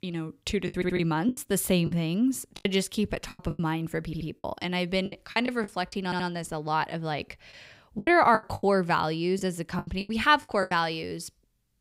you know two to three months the same things to just keep it top of mind for people and i've been kind of reflecting on this a lot of like what are our core values as a company we have core values